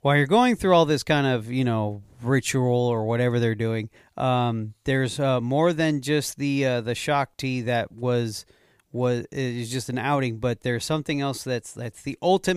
while you're going through all this kind of you know ritual or whatever they're doing, um, there's uh, more than just the uh, the shock tea that was was, it was. just an outing, but there's something else that's that's the